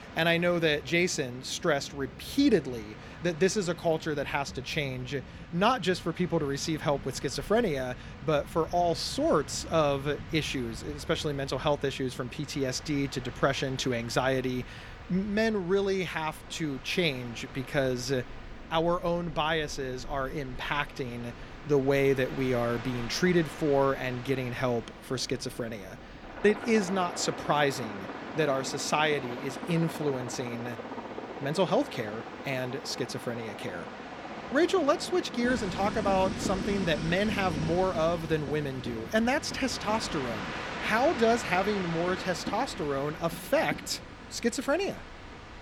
And I know that Jason stressed repeatedly that this is a culture that has to change, not just for people to receive help with schizophrenia, but for all sorts of issues, especially mental health issues from PTSD to depression to anxiety. Men really have to change because our own biases are impacting the way that we are being treated for and getting help for schizophrenia but it is not surprising that our society is influencing mental health care and schizophrenia care rachel let's switch gears and talk about something that men have more of than women do and that's testosterone how does having more testosterone affect schizophrenia